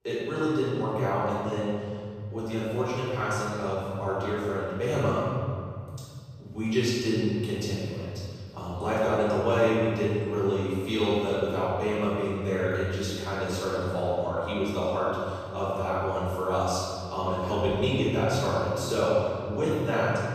it really didn't work out. And then, with the unfortunate passing of our dear friend Bama, we just didn't continue it. Um, life got in the way. We didn't really feel that without Bama being there, it just kind of started to fall apart. He was the heart of that one for us um, and helping me get that started. So, with that,